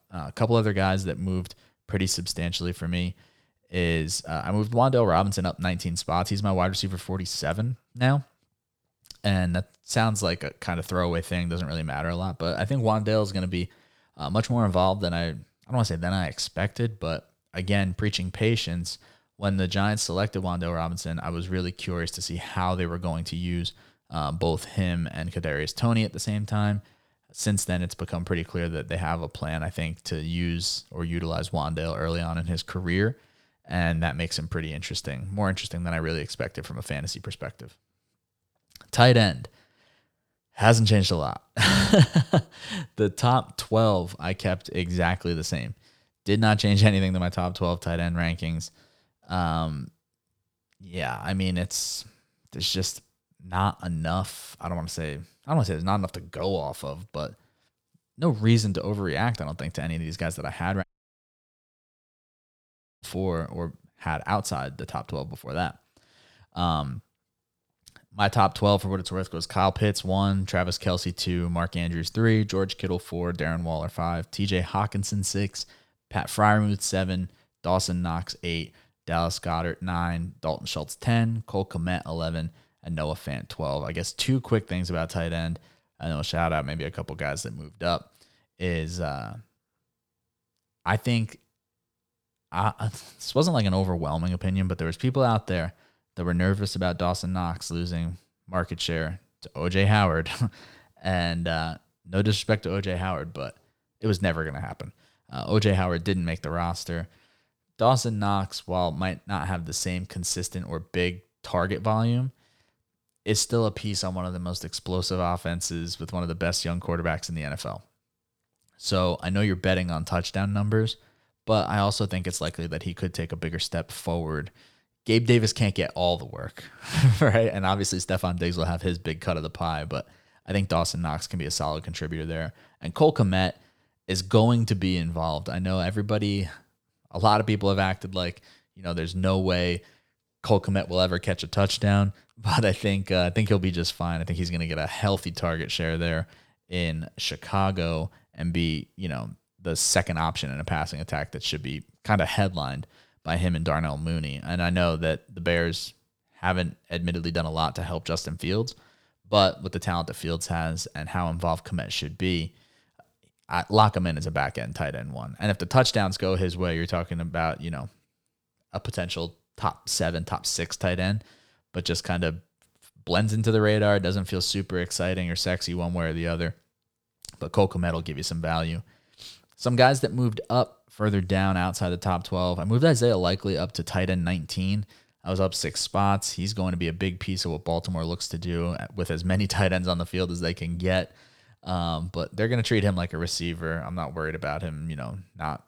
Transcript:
uh, a couple other guys that moved pretty substantially for me is uh, i moved wanda robinson up 19 spots he's my wide receiver 47 now and that sounds like a kind of throwaway thing doesn't really matter a lot but i think Wandale is going to be uh, much more involved than i i don't want to say than i expected but again preaching patience when the Giants selected Wandale Robinson, I was really curious to see how they were going to use uh, both him and Kadarius Tony at the same time. Since then it's become pretty clear that they have a plan, I think, to use or utilize Wandale early on in his career. and that makes him pretty interesting, more interesting than I really expected from a fantasy perspective. Tight end hasn't changed a lot. the top 12 I kept exactly the same. Did not change anything to my top 12 tight end rankings. Um yeah, I mean it's there's just not enough. I don't want to say I don't want to say there's not enough to go off of, but no reason to overreact, I don't think, to any of these guys that I had ranked before or had outside the top twelve before that. Um my top twelve for what it's worth goes Kyle Pitts one, Travis Kelsey, two, Mark Andrews three, George Kittle four, Darren Waller, five, TJ Hawkinson six, Pat Fryermuth seven, Dawson Knox eight. Dallas Goddard nine, Dalton Schultz ten, Cole Komet eleven, and Noah Fant twelve. I guess two quick things about tight end, and we'll shout out maybe a couple guys that moved up. Is uh I think uh, this wasn't like an overwhelming opinion, but there was people out there that were nervous about Dawson Knox losing market share to OJ Howard. and uh no disrespect to OJ Howard, but it was never going to happen. Uh, OJ Howard didn't make the roster. Dawson Knox, while might not have the same consistent or big target volume, is still a piece on one of the most explosive offenses with one of the best young quarterbacks in the NFL. So I know you're betting on touchdown numbers, but I also think it's likely that he could take a bigger step forward. Gabe Davis can't get all the work, right? And obviously Stefan Diggs will have his big cut of the pie, but I think Dawson Knox can be a solid contributor there. And Cole Komet is going to be involved. I know everybody a lot of people have acted like, you know, there's no way Cole Komet will ever catch a touchdown, but I think, uh, I think he'll be just fine. I think he's going to get a healthy target share there in Chicago and be, you know, the second option in a passing attack that should be kind of headlined by him and Darnell Mooney. And I know that the Bears haven't admittedly done a lot to help Justin Fields, but with the talent that Fields has and how involved Komet should be. I lock him in as a back end tight end one and if the touchdowns go his way you're talking about you know a potential top seven top six tight end but just kind of blends into the radar it doesn't feel super exciting or sexy one way or the other but coco will give you some value some guys that moved up further down outside the top 12 i moved isaiah likely up to tight end 19 i was up six spots he's going to be a big piece of what baltimore looks to do with as many tight ends on the field as they can get um, but they're going to treat him like a receiver. I'm not worried about him, you know, not